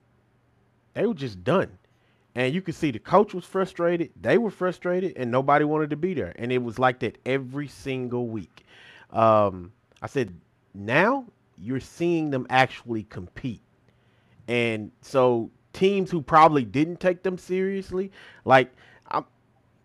They were just done, and you could see the coach was frustrated. They were frustrated, and nobody wanted to be there. And it was like that every single week." Um, I said, "Now you're seeing them actually compete, and so teams who probably didn't take them seriously, like."